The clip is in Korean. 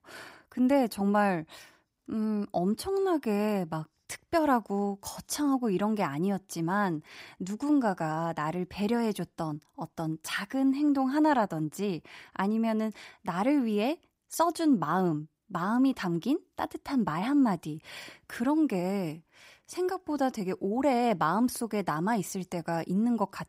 근데 정말, 음, 엄청나게 막 특별하고 거창하고 이런 게 아니었지만, 누군가가 나를 배려해줬던 어떤 작은 행동 하나라든지, 아니면은 나를 위해 써준 마음, 마음이 담긴 따뜻한 말 한마디, 그런 게, 생각보다 되게 오래 마음속에 남아있을 때가 있는 것